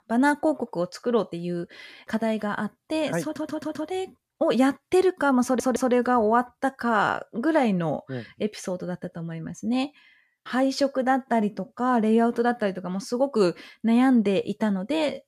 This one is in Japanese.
、バナー広告を作ろうっていう課題があって、はい、それをやってるかまあそれが終わったかぐらいのエピソードだったと思いますね、うん配色だったりとかレイアウトだったりとかもすごく悩んでいたので